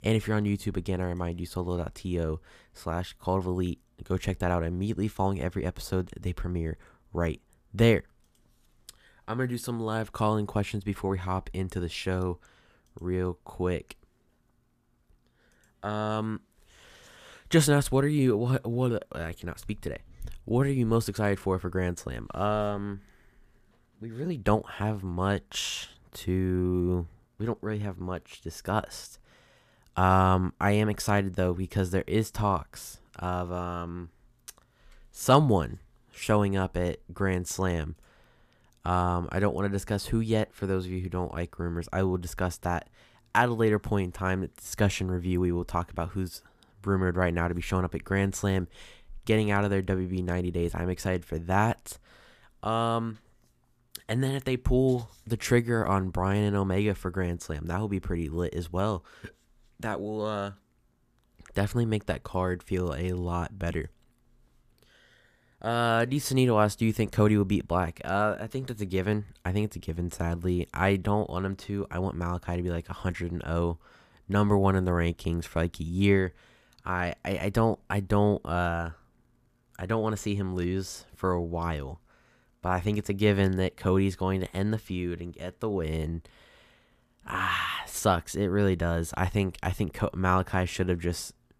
And if you're on YouTube again, I remind you solo.to slash call of elite. Go check that out immediately following every episode that they premiere right there. I'm gonna do some live calling questions before we hop into the show, real quick. Um justin asked what are you what, what i cannot speak today what are you most excited for for grand slam um we really don't have much to we don't really have much discussed um i am excited though because there is talks of um someone showing up at grand slam um i don't want to discuss who yet for those of you who don't like rumors i will discuss that at a later point in time the discussion review we will talk about who's rumored right now to be showing up at grand slam getting out of their wb 90 days i'm excited for that um and then if they pull the trigger on brian and omega for grand slam that will be pretty lit as well that will uh definitely make that card feel a lot better uh De asked do you think cody will beat black uh i think that's a given i think it's a given sadly i don't want him to i want malachi to be like 100 and 0, number one in the rankings for like a year I, I don't I don't uh I don't want to see him lose for a while but I think it's a given that Cody's going to end the feud and get the win. ah sucks it really does I think I think Malachi should have just